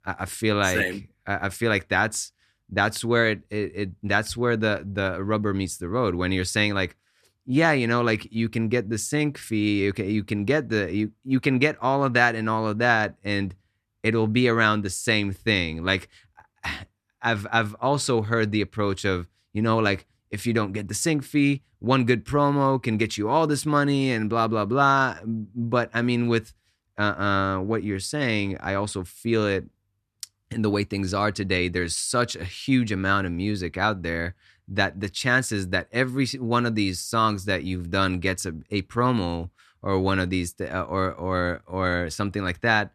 I, I feel like I-, I feel like that's that's where it, it, it that's where the, the rubber meets the road. When you're saying like, yeah, you know, like you can get the sink fee. Okay, you can get the you you can get all of that and all of that, and it'll be around the same thing. Like. I've, I've also heard the approach of you know like if you don't get the sync fee one good promo can get you all this money and blah blah blah but i mean with uh, uh, what you're saying i also feel it in the way things are today there's such a huge amount of music out there that the chances that every one of these songs that you've done gets a, a promo or one of these th- or, or, or something like that